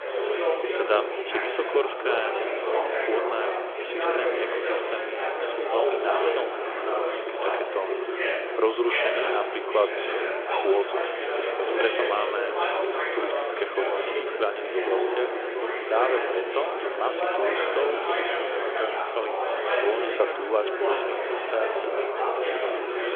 Uh-huh. Teda tie vysokohorské pôdne systémy, ekosystémy sú veľmi náchylné na nejaké takéto rozrušenie, napríklad Chôdzov. Teda veď preto mm-hmm. máme turistické chodníky v chránených oblastiach práve preto, že masy turistov, keby sme ich len tak nechali voľne sa túlať po lesných cestách alebo teda